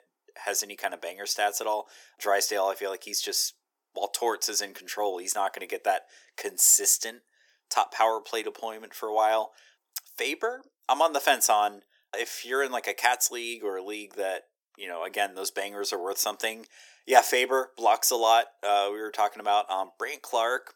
has any kind of banger stats at all. Drysdale, I feel like he's just while well, Torts is in control, he's not going to get that consistent top power play deployment for a while. Faber, I'm on the fence on. If you're in like a Cats League or a league that, you know, again, those bangers are worth something. Yeah, Faber blocks a lot. Uh, we were talking about um Brant Clark